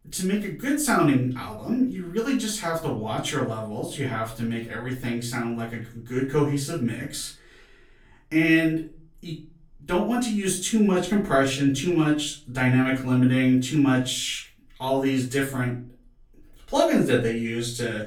to make a good-sounding album, you really just have to watch your levels. You have to make everything sound like a good, cohesive mix, and you don't want to use too much compression, too much dynamic limiting, too much—all these different. Plugins that they use to